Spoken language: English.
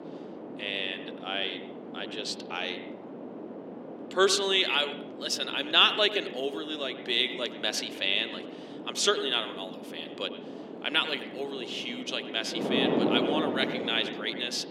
And I, I just I personally i listen i'm not like an overly like big like messy fan like i'm certainly not a ronaldo fan but i'm not like an overly huge like messy fan but i want to recognize greatness